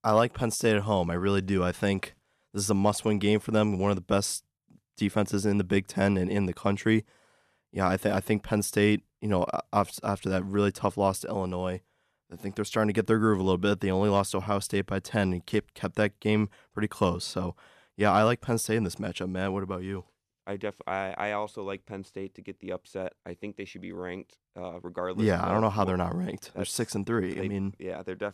i like penn state at home i really do i think this is a must win game for them one of the best defenses in the big ten and in the country yeah i, th- I think penn state you know after, after that really tough loss to illinois i think they're starting to get their groove a little bit they only lost ohio state by 10 and kept, kept that game pretty close so yeah i like penn state in this matchup man what about you I, def- I I also like penn state to get the upset i think they should be ranked uh, regardless yeah i don't know form. how they're not ranked That's, they're six and three they, i mean yeah they're